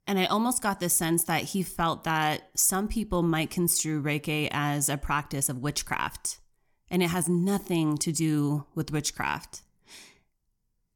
and i almost got the sense that he felt that some people might construe reiki as a practice of witchcraft and it has nothing to do with witchcraft